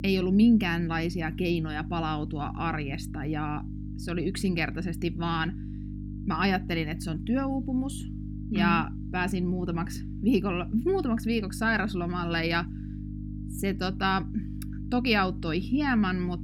ei ollut minkäänlaisia keinoja palautua arjesta ja se oli yksinkertaisesti vaan, mä ajattelin, että se on työuupumus, ja pääsin muutamaksi, viikolla, muutamaksi viikoksi sairaslomalle. ja se tota, toki auttoi hieman,